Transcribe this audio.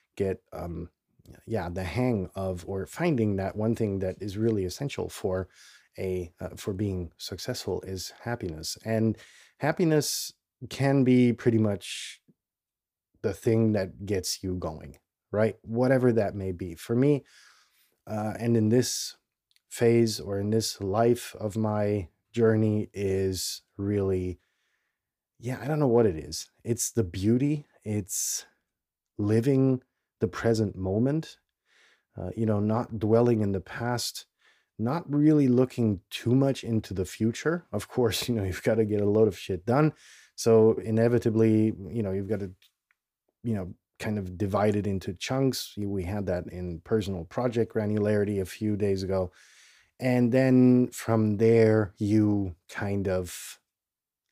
get um yeah the hang of or finding that one thing that is really essential for a uh, for being successful is happiness and happiness can be pretty much the thing that gets you going, right? Whatever that may be for me, uh, and in this phase or in this life of my journey, is really yeah, I don't know what it is. It's the beauty, it's living the present moment, uh, you know, not dwelling in the past, not really looking too much into the future. Of course, you know, you've got to get a load of shit done. So, inevitably, you know, you've know, you got to you know, kind of divide it into chunks. We had that in personal project granularity a few days ago. And then from there, you kind of